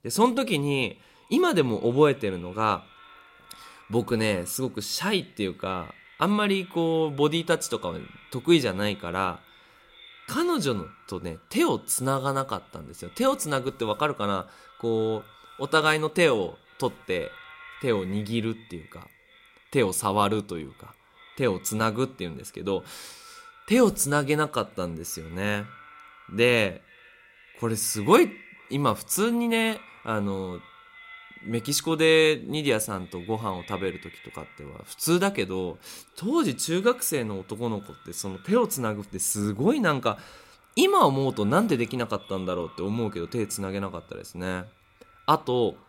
で、その時に、今でも覚えてるのが、僕ね、すごくシャイっていうか、あんまりこう、ボディタッチとかは得意じゃないから、彼女のとね、手を繋ながなかったんですよ。手を繋ぐってわかるかなこう、お互いの手を取って、手を握るっていうか、手を触るというか、手を繋ぐっていうんですけど、手を繋なげなかったんですよね。で、これすごい、今普通にね、あの、メキシコでニディアさんとご飯を食べる時とかっては普通だけど当時中学生の男の子ってその手をつなぐってすごいなんか今思うとなんでできなかったんだろうって思うけど手つなげなかったですねあと